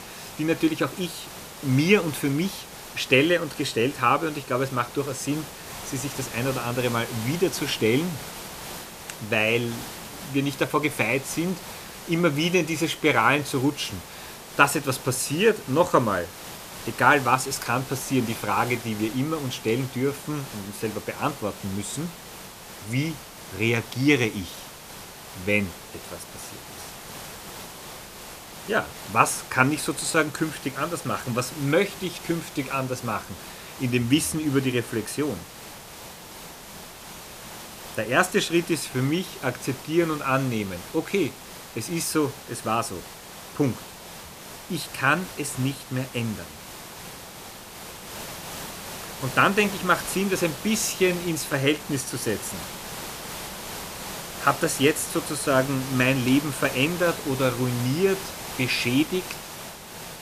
die natürlich auch ich mir und für mich stelle und gestellt habe. Und ich glaube, es macht durchaus Sinn, sie sich das eine oder andere mal wiederzustellen, weil wir nicht davor gefeit sind, immer wieder in diese Spiralen zu rutschen. Dass etwas passiert, noch einmal, egal was, es kann passieren, die Frage, die wir immer uns stellen dürfen und uns selber beantworten müssen, wie reagiere ich, wenn etwas passiert ist? Ja, was kann ich sozusagen künftig anders machen? Was möchte ich künftig anders machen in dem Wissen über die Reflexion? Der erste Schritt ist für mich akzeptieren und annehmen. Okay, es ist so, es war so. Punkt. Ich kann es nicht mehr ändern. Und dann denke ich, macht Sinn, das ein bisschen ins Verhältnis zu setzen. Hat das jetzt sozusagen mein Leben verändert oder ruiniert, beschädigt,